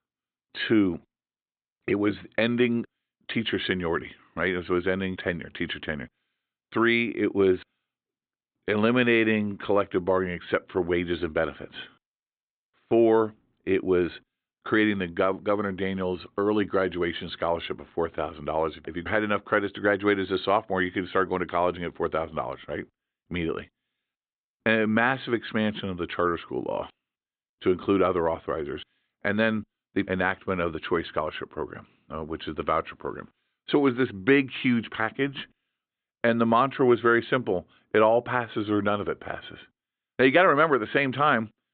two, it was ending teacher seniority, right so it was ending tenure, teacher tenure. Three, it was eliminating collective bargaining except for wages and benefits. Four, it was creating the Gov- Governor Daniels early graduation scholarship of $4,000. If you had enough credits to graduate as a sophomore, you could start going to college and get $4,000, right? Immediately. And a massive expansion of the charter school law to include other authorizers. And then the enactment of the Choice Scholarship Program, uh, which is the voucher program. So it was this big, huge package. And the mantra was very simple: it all passes, or none of it passes. Now you got to remember. At the same time,